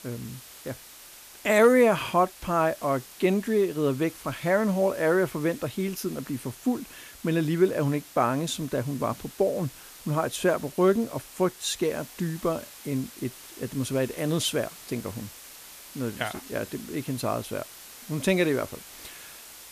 ja. Aria, Hot Pie og Gendry rider væk fra Harrenhal. Aria forventer hele tiden at blive forfulgt, men alligevel er hun ikke bange, som da hun var på borgen. Hun har et svær på ryggen, og frygt skærer dybere end et, at ja, det må være et andet svær, tænker hun. Det, ja. ja. Det, er ikke hendes eget svær. Hun tænker det i hvert fald